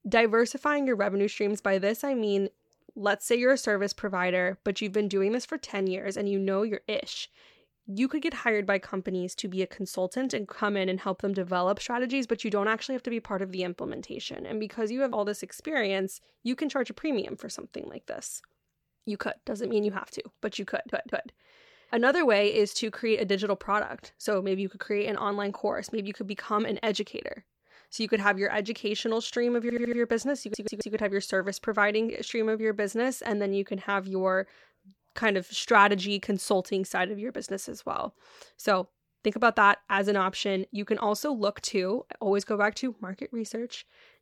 diversifying your revenue streams, by this, I mean. Let's say you're a service provider, but you've been doing this for 10 years and you know you're ish. You could get hired by companies to be a consultant and come in and help them develop strategies, but you don't actually have to be part of the implementation. And because you have all this experience, you can charge a premium for something like this. You could. Doesn't mean you have to, but you could. Another way is to create a digital product. So maybe you could create an online course, maybe you could become an educator. So, you could have your educational stream of your business, you could have your service providing stream of your business, and then you can have your kind of strategy consulting side of your business as well. So, think about that as an option. You can also look to I always go back to market research